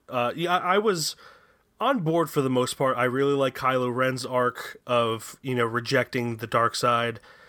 Yeah, uh, I-, I was. On board for the most part. I really like Kylo Ren's arc of you know rejecting the dark side,